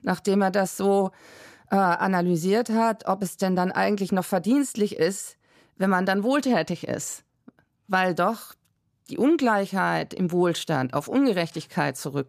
nachdem er das so äh, analysiert hat, ob es denn dann eigentlich noch verdienstlich ist, wenn man dann wohltätig ist. Weil doch die Ungleichheit im Wohlstand auf Ungerechtigkeit